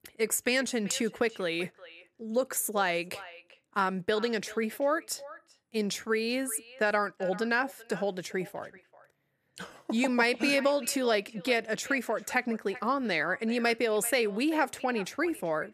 expansion too quickly looks like um, building a tree fort in trees that aren't old enough to hold a tree fort. You might be able to like get a tree fort technically on there and you might be able to say we have 20 tree